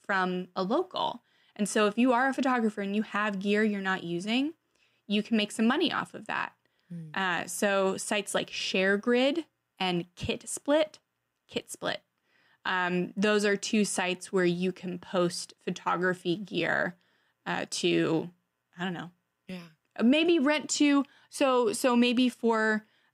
from a local and so if you are a photographer and you have gear you're not using you can make some money off of that mm. uh, so sites like sharegrid and kit split kit split um, those are two sites where you can post photography gear uh, to i don't know Yeah. maybe rent to so, so maybe for